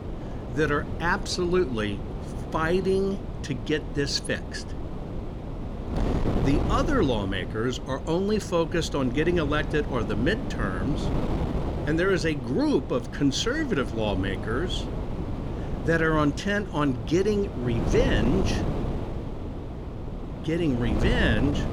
that are absolutely fighting to get this fixed. The other lawmakers are only focused on getting elected or the midterms. And there is a group of conservative lawmakers. That are intent on getting revenge, getting revenge